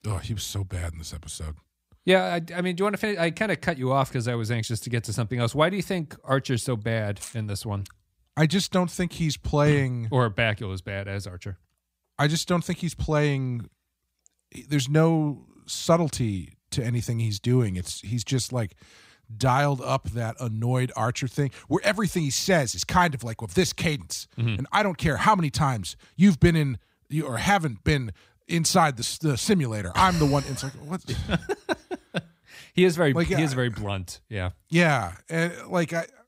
Um, oh, he was so bad in this episode. Yeah, I, I mean, do you want to finish? I kind of cut you off because I was anxious to get to something else. Why do you think Archer's so bad in this one? I just don't think he's playing. or Bacall is bad as Archer. I just don't think he's playing. There's no subtlety to anything he's doing. It's he's just like dialed up that annoyed Archer thing, where everything he says is kind of like with well, this cadence. Mm-hmm. And I don't care how many times you've been in you, or haven't been inside the, the simulator. I'm the one. It's like what's. He is very like, he uh, is very blunt. Yeah. Yeah. And, like